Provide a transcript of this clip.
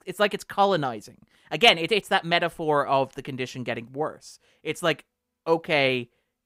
it's like it's colonizing again. It it's that metaphor of the condition getting worse. It's like, okay,